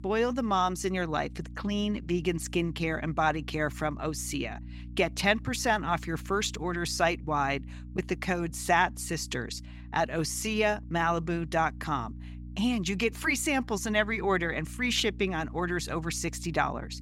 the moms in your life with clean vegan skincare and body care from Osea. Get 10% off your first order site-wide with the code sad sisters at oseamalibu.com. And you get free samples in every order and free shipping on orders over